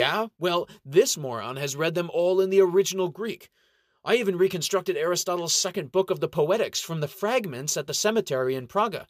well, this moron has read them all in the original Greek. I even reconstructed Aristotle's second book of the Poetics from the fragments at the cemetery in Praga.